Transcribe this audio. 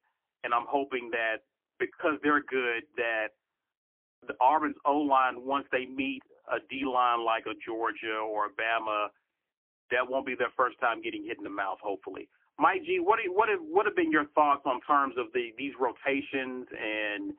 and I'm hoping that because they're good, that the Auburn's O line once they meet. A D line like a Georgia or Alabama, that won't be their first time getting hit in the mouth. Hopefully, Mike G, what do you, what have what have been your thoughts on terms of the these rotations and